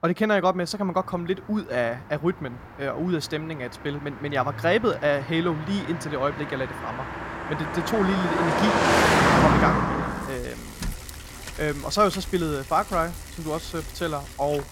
Og det kender jeg godt med Så kan man godt komme lidt ud af, af rytmen Og ud af stemningen af et spil Men, men jeg var grebet af Halo Lige indtil det øjeblik jeg lagde det fra mig. Men det, det tog lige lidt energi At komme i gang igen øhm, øhm, Og så har jeg jo så spillet Far Cry Som du også fortæller Og